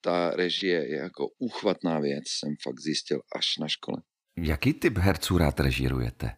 ta režie je jako uchvatná věc, jsem fakt zjistil až na škole. Jaký typ herců rád režirujete?